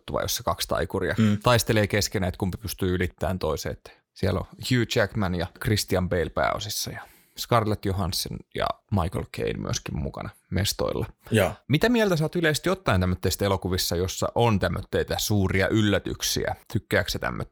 jossa kaksi taikuria mm. taistelee keskenään, että kumpi pystyy ylittämään toisen. Siellä on Hugh Jackman ja Christian Bale pääosissa ja Scarlett Johansson ja Michael Caine myöskin mukana mestoilla. Joo. Mitä mieltä sä oot yleisesti ottaen tämmöistä elokuvista, jossa on tämmöitä suuria yllätyksiä? Tykkääkö